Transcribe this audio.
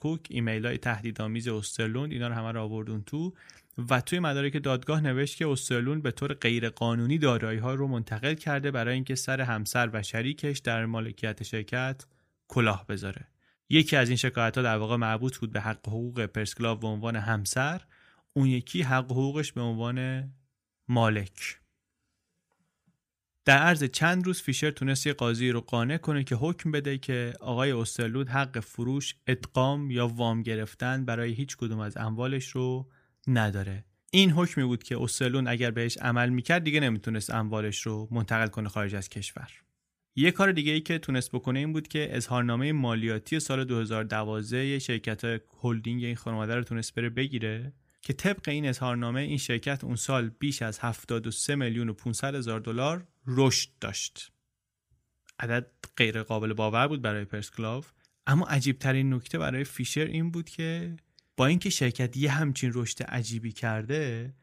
ایمیل تهدیدآمیز اوسترلون اینا رو همه رو آوردون تو و توی مدارک دادگاه نوشت که اوسترلون به طور غیرقانونی دارایی ها رو منتقل کرده برای اینکه سر همسر و شریکش در مالکیت شرکت کلاه بذاره یکی از این شکایت ها در واقع مربوط بود به حق حقوق پرسکلاو به عنوان همسر اون یکی حق حقوقش به عنوان مالک در عرض چند روز فیشر تونست یه قاضی رو قانع کنه که حکم بده که آقای استرلون حق فروش ادغام یا وام گرفتن برای هیچ کدوم از اموالش رو نداره این حکمی بود که استرلود اگر بهش عمل میکرد دیگه نمیتونست اموالش رو منتقل کنه خارج از کشور یه کار دیگه ای که تونست بکنه این بود که اظهارنامه مالیاتی سال 2012 دو شرکت های هلدینگ این خانواده رو تونست بره بگیره که طبق این اظهارنامه این شرکت اون سال بیش از 73 میلیون و 500 هزار دلار رشد داشت عدد غیر قابل باور بود برای پرس کلاف اما عجیب ترین نکته برای فیشر این بود که با اینکه شرکت یه همچین رشد عجیبی کرده